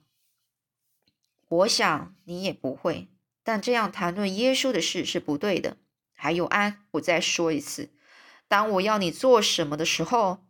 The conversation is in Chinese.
：“我想你也不会，但这样谈论耶稣的事是不对的。”还有安，我再说一次，当我要你做什么的时候